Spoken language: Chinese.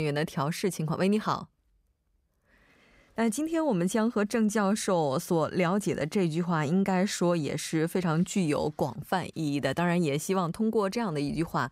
员的调试情况。喂，你好。那今天我们将和郑教授所了解的这句话，应该说也是非常具有广泛意义的。当然，也希望通过这样的一句话